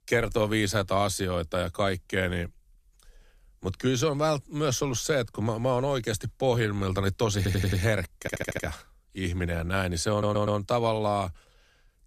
kertoa viisaita asioita ja kaikkea, niin, mutta kyllä se on myös ollut se, että kun mä, mä oon oikeasti pohjimmiltaan niin tosi herkkä ihminen ja näin, niin se on tavallaan